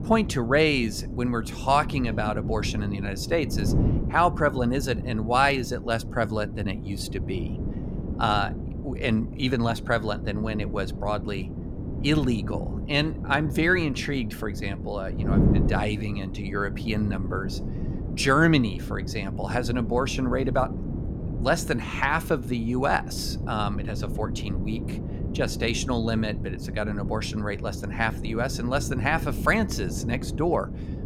point to raise when we're talking about abortion in the united states is how prevalent is it and why is it less prevalent than it used to be uh, and even less prevalent than when it was broadly illegal? And I'm very intrigued, for example, uh, you know, I've been diving into European numbers. Germany, for example, has an abortion rate about less than half of the U.S. Um, it has a 14 week gestational limit, but it's got an abortion rate less than half of the U.S. and less than half of France's next door